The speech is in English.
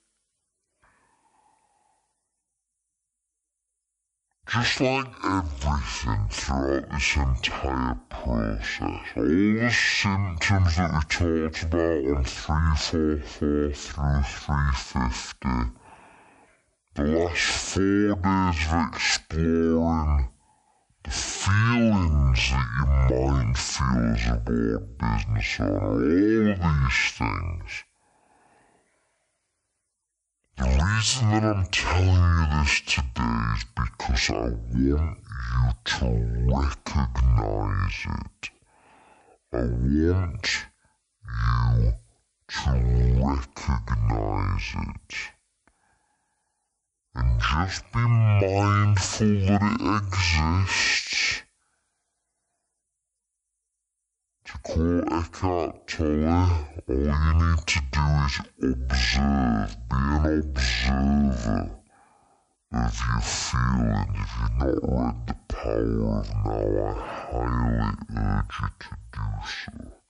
just like everything throughout this entire process, all the symptoms that we talked about on 344 through 350, the last four days of exploring the feelings that you might feel as a board business owner, all of these things. The reason that I'm telling you this today is because I want you to recognize it. I want you to recognize it and just be mindful that it exists. To quote Eckhart Tolle, all you need to do is observe, be an observer. Of your feelings. If you've not read The Power of Now, I highly urge you to do so.